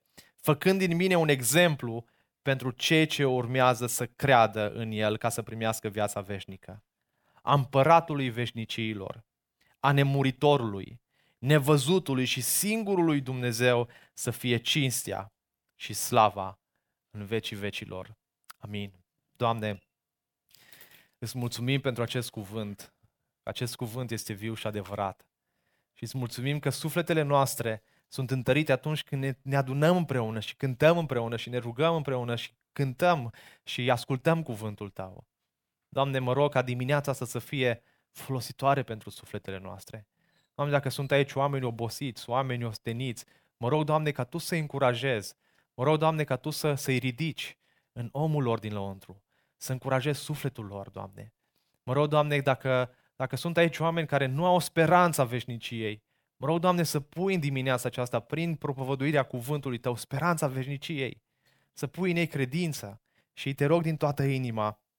făcând din mine un exemplu pentru cei ce urmează să creadă în El ca să primească viața veșnică. A împăratului veșniciilor, a nemuritorului, nevăzutului și singurului Dumnezeu să fie cinstia și slava în vecii vecilor. Amin. Doamne, îți mulțumim pentru acest cuvânt. Acest cuvânt este viu și adevărat. Și îți mulțumim că sufletele noastre sunt întărite atunci când ne, ne adunăm împreună și cântăm împreună și ne rugăm împreună și cântăm și ascultăm cuvântul Tau. Doamne, mă rog ca dimineața asta să fie folositoare pentru sufletele noastre. Doamne, dacă sunt aici oameni obosiți, oameni osteniți, mă rog, Doamne, ca tu să-i încurajezi. Mă rog, Doamne, ca tu să, să-i ridici în omul lor din lăuntru. Să încurajezi sufletul lor, Doamne. Mă rog, Doamne, dacă. Dacă sunt aici oameni care nu au speranța veșniciei, mă rog, Doamne, să pui în dimineața aceasta, prin propovăduirea Cuvântului tău, speranța veșniciei, să pui în ei credință și îi te rog din toată inima